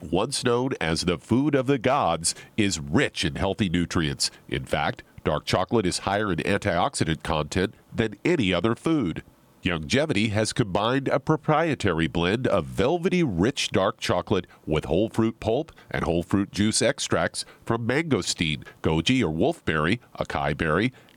once known as the food of the gods, is rich in healthy nutrients. In fact, dark chocolate is higher in antioxidant content than any other food. Youngevity has combined a proprietary blend of velvety, rich dark chocolate with whole fruit pulp and whole fruit juice extracts from mangosteen, goji, or wolfberry, acai berry